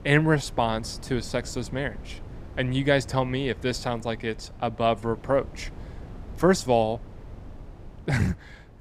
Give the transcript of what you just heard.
in response to a sexless marriage. And you guys tell me if this sounds like it's above reproach. First of all,